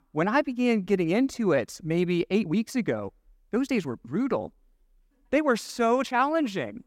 when I began getting into it maybe eight weeks ago, those days were brutal. They were so challenging.